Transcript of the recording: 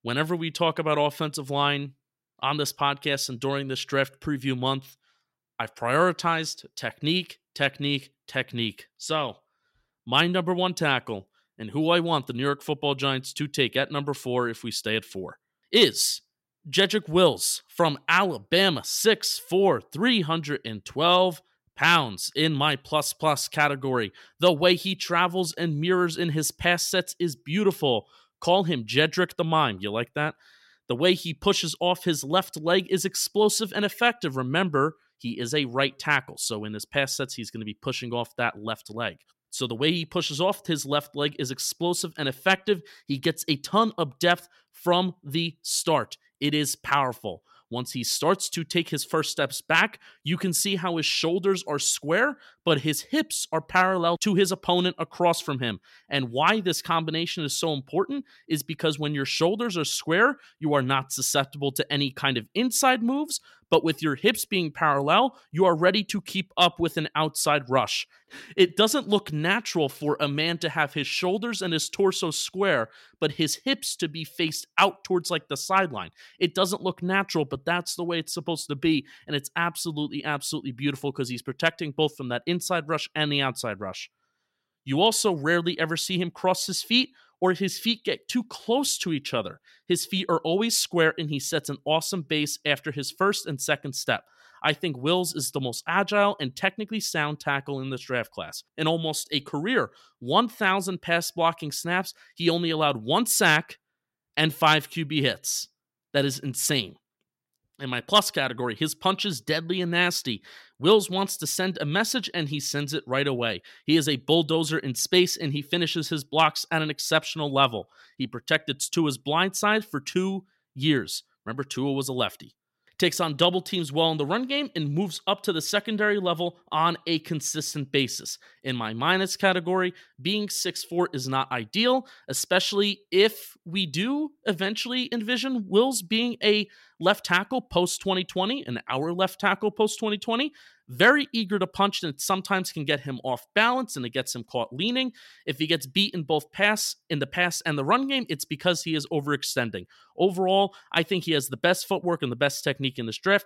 whenever we talk about offensive line on this podcast and during this draft preview month, I've prioritized technique, technique, technique. So, my number one tackle and who I want the New York Football Giants to take at number four if we stay at four is Jedrick Wills from Alabama, 6'4, 312. Pounds in my plus plus category. The way he travels and mirrors in his pass sets is beautiful. Call him Jedrick the Mime. You like that? The way he pushes off his left leg is explosive and effective. Remember, he is a right tackle. So in his pass sets, he's gonna be pushing off that left leg. So the way he pushes off his left leg is explosive and effective. He gets a ton of depth from the start. It is powerful. Once he starts to take his first steps back, you can see how his shoulders are square, but his hips are parallel to his opponent across from him. And why this combination is so important is because when your shoulders are square, you are not susceptible to any kind of inside moves. But with your hips being parallel, you are ready to keep up with an outside rush. It doesn't look natural for a man to have his shoulders and his torso square, but his hips to be faced out towards like the sideline. It doesn't look natural, but that's the way it's supposed to be. And it's absolutely, absolutely beautiful because he's protecting both from that inside rush and the outside rush. You also rarely ever see him cross his feet or his feet get too close to each other. His feet are always square and he sets an awesome base after his first and second step. I think Wills is the most agile and technically sound tackle in this draft class. In almost a career, 1000 pass blocking snaps, he only allowed one sack and five QB hits. That is insane. In my plus category, his punch is deadly and nasty. Wills wants to send a message and he sends it right away. He is a bulldozer in space and he finishes his blocks at an exceptional level. He protected Tua's blind side for two years. Remember, Tua was a lefty. Takes on double teams well in the run game and moves up to the secondary level on a consistent basis. In my minus category, being six four is not ideal, especially if we do eventually envision Wills being a left tackle post 2020 and our left tackle post 2020 very eager to punch and it sometimes can get him off balance and it gets him caught leaning if he gets beaten both pass in the pass and the run game it's because he is overextending overall i think he has the best footwork and the best technique in this draft